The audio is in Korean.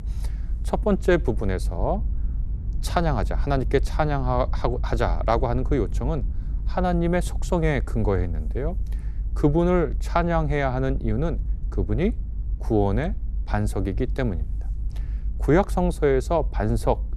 첫 번째 부분에서 찬양하자, 하나님께 찬양하자라고 하는 그 요청은 하나님의 속성에 근거해 있는데요 그분을 찬양해야 하는 이유는 그분이 구원의 반석이기 때문입니다 구약성서에서